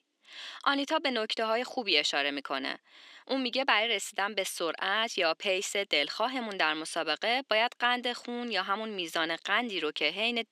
آنیتا به نکته های خوبی اشاره میکنه اون میگه برای رسیدن به سرعت یا پیس دلخواهمون در مسابقه باید قند خون یا همون میزان قندی رو که حین